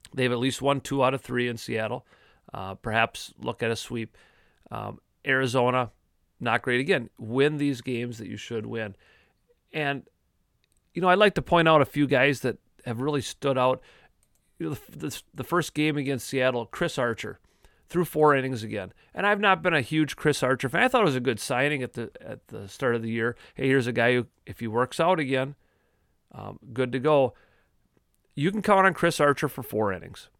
they've at least won two out of three in Seattle. Uh, perhaps look at a sweep. Um, Arizona, not great. Again, win these games that you should win. And, you know, I'd like to point out a few guys that have really stood out. You know, the, the, the first game against Seattle, Chris Archer, threw four innings again. And I've not been a huge Chris Archer fan. I thought it was a good signing at the, at the start of the year. Hey, here's a guy who, if he works out again, um, good to go. You can count on Chris Archer for four innings.